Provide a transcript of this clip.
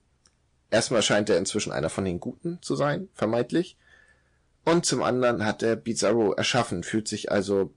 Erstmal scheint er inzwischen einer von den Guten zu sein, vermeintlich. Und zum anderen hat er Bizarro erschaffen, fühlt sich also